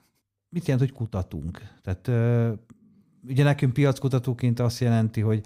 Mit jelent, hogy kutatunk? Tehát ugye nekünk piackutatóként azt jelenti, hogy